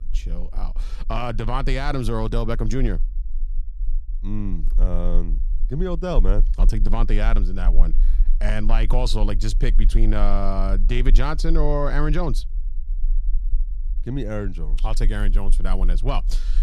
chill out. Uh, Devontae Adams or Odell Beckham Jr. Mm, um Give me Odell, man. I'll take Devontae Adams in that one, and like also like just pick between uh David Johnson or Aaron Jones. Give me Aaron Jones. I'll take Aaron Jones for that one as well.